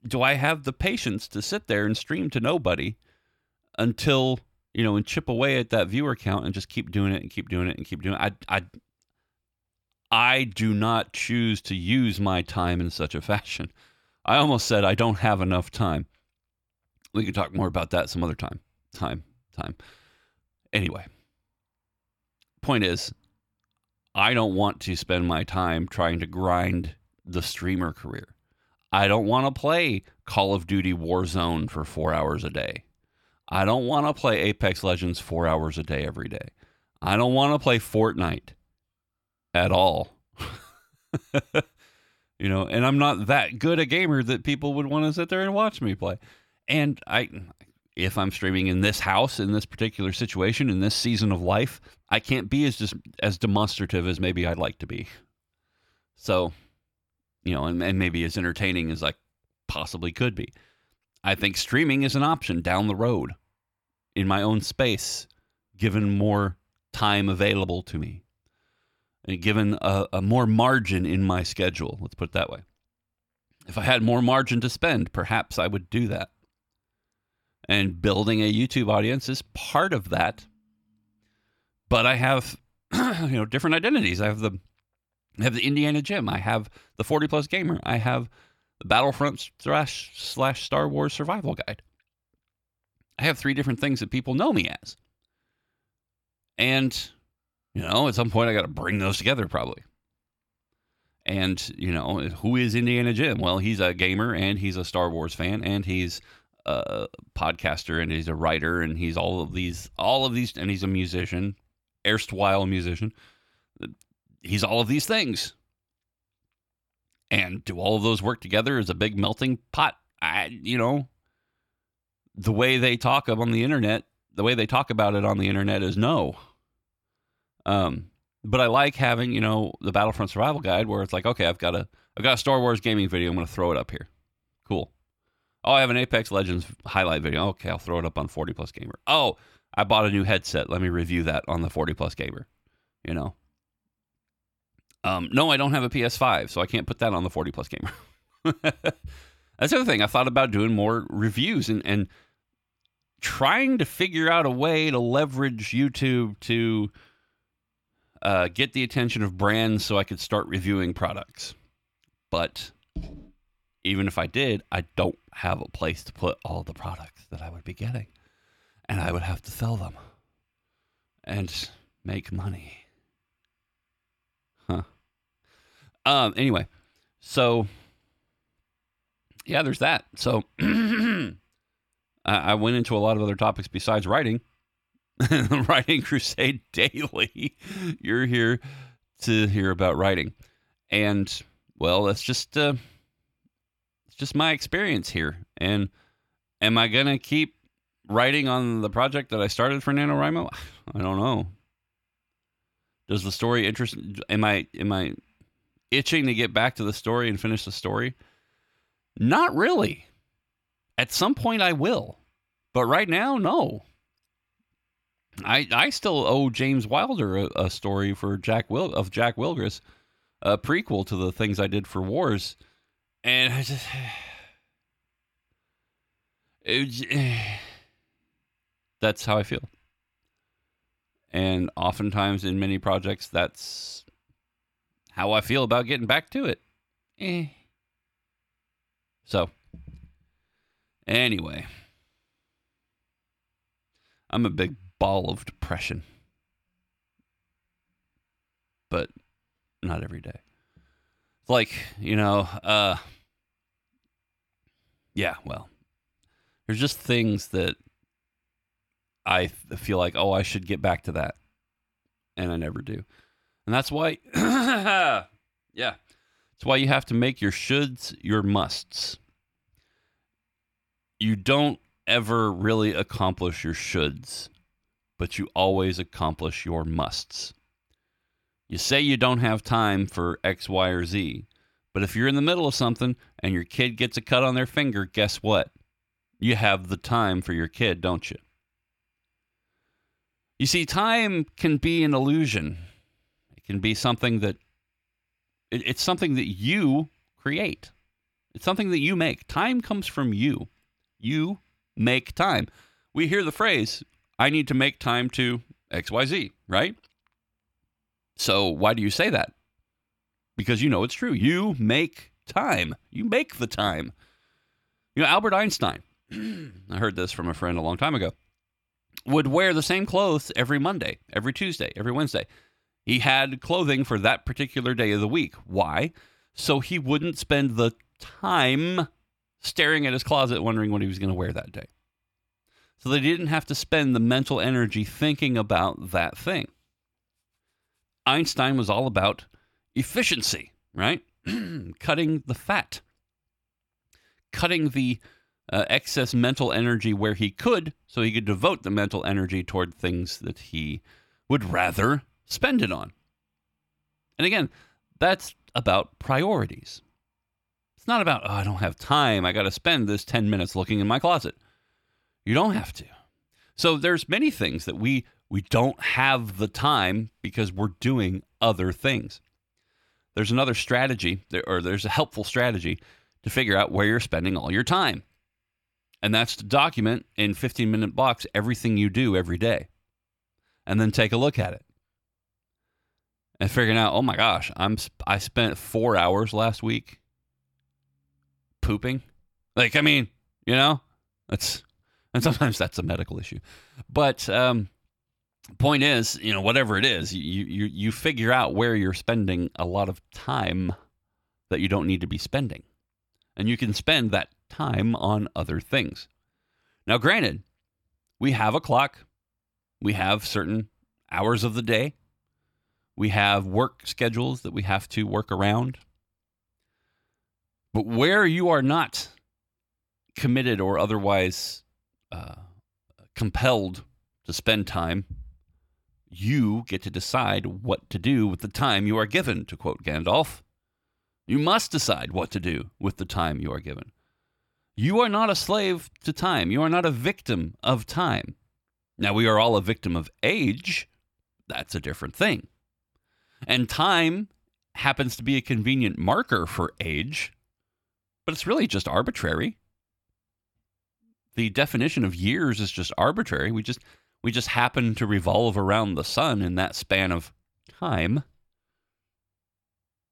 do i have the patience to sit there and stream to nobody until, you know, and chip away at that viewer count and just keep doing it and keep doing it and keep doing it? i, I, I do not choose to use my time in such a fashion. i almost said i don't have enough time. we could talk more about that some other time. time. Time. Anyway, point is, I don't want to spend my time trying to grind the streamer career. I don't want to play Call of Duty Warzone for four hours a day. I don't want to play Apex Legends four hours a day every day. I don't want to play Fortnite at all. you know, and I'm not that good a gamer that people would want to sit there and watch me play. And I. I If I'm streaming in this house in this particular situation, in this season of life, I can't be as just as demonstrative as maybe I'd like to be. So, you know, and and maybe as entertaining as I possibly could be. I think streaming is an option down the road, in my own space, given more time available to me. And given a, a more margin in my schedule, let's put it that way. If I had more margin to spend, perhaps I would do that. And building a YouTube audience is part of that, but I have, you know, different identities. I have the, I have the Indiana Jim. I have the Forty Plus Gamer. I have the Battlefront Thrash Slash Star Wars Survival Guide. I have three different things that people know me as. And, you know, at some point I got to bring those together, probably. And you know, who is Indiana Jim? Well, he's a gamer and he's a Star Wars fan and he's. A podcaster, and he's a writer, and he's all of these, all of these, and he's a musician, erstwhile musician. He's all of these things, and do all of those work together as a big melting pot? I, you know, the way they talk of on the internet, the way they talk about it on the internet is no. Um, but I like having you know the Battlefront Survival Guide where it's like, okay, I've got a, I've got a Star Wars gaming video. I'm going to throw it up here. Cool oh i have an apex legends highlight video okay i'll throw it up on 40 plus gamer oh i bought a new headset let me review that on the 40 plus gamer you know um no i don't have a ps5 so i can't put that on the 40 plus gamer that's the other thing i thought about doing more reviews and and trying to figure out a way to leverage youtube to uh get the attention of brands so i could start reviewing products but even if I did, I don't have a place to put all the products that I would be getting, and I would have to sell them and make money, huh? Um. Anyway, so yeah, there's that. So I, I went into a lot of other topics besides writing. writing crusade daily. You're here to hear about writing, and well, that's just uh just my experience here and am i gonna keep writing on the project that i started for NaNoWriMo i don't know does the story interest am i am i itching to get back to the story and finish the story not really at some point i will but right now no i i still owe james wilder a, a story for jack will of jack wilgris a prequel to the things i did for wars and I just it was, that's how I feel. And oftentimes in many projects, that's how I feel about getting back to it. Eh. So anyway, I'm a big ball of depression, but not every day. It's like you know, uh. Yeah, well. There's just things that I feel like, "Oh, I should get back to that." and I never do. And that's why Yeah. It's why you have to make your shoulds your musts. You don't ever really accomplish your shoulds, but you always accomplish your musts. You say you don't have time for X, Y, or Z. But if you're in the middle of something and your kid gets a cut on their finger, guess what? You have the time for your kid, don't you? You see time can be an illusion. It can be something that it, it's something that you create. It's something that you make. Time comes from you. You make time. We hear the phrase, I need to make time to XYZ, right? So why do you say that? Because you know it's true. You make time. You make the time. You know, Albert Einstein, I heard this from a friend a long time ago, would wear the same clothes every Monday, every Tuesday, every Wednesday. He had clothing for that particular day of the week. Why? So he wouldn't spend the time staring at his closet wondering what he was going to wear that day. So they didn't have to spend the mental energy thinking about that thing. Einstein was all about efficiency, right? cutting the fat. cutting the uh, excess mental energy where he could, so he could devote the mental energy toward things that he would rather spend it on. and again, that's about priorities. it's not about, oh, i don't have time. i got to spend this 10 minutes looking in my closet. you don't have to. so there's many things that we, we don't have the time because we're doing other things. There's another strategy or there's a helpful strategy to figure out where you're spending all your time and that's to document in 15 minute box everything you do every day and then take a look at it and figuring out oh my gosh i'm I spent four hours last week pooping like I mean you know that's and sometimes that's a medical issue but um point is, you know whatever it is, you you you figure out where you're spending a lot of time that you don't need to be spending, and you can spend that time on other things. Now, granted, we have a clock, we have certain hours of the day, we have work schedules that we have to work around. But where you are not committed or otherwise uh, compelled to spend time, you get to decide what to do with the time you are given, to quote Gandalf. You must decide what to do with the time you are given. You are not a slave to time. You are not a victim of time. Now, we are all a victim of age. That's a different thing. And time happens to be a convenient marker for age, but it's really just arbitrary. The definition of years is just arbitrary. We just. We just happen to revolve around the sun in that span of time.